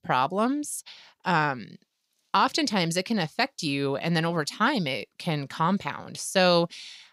problems. um, Oftentimes it can affect you, and then over time it can compound. So,